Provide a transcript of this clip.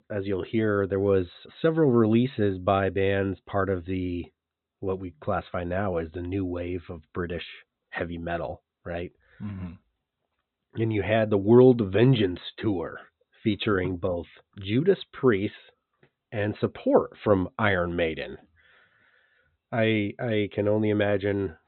as you'll hear, there was several releases by bands, part of the what we classify now as the new wave of British heavy metal right mm-hmm. and you had the world of vengeance tour featuring both judas priest and support from iron maiden i i can only imagine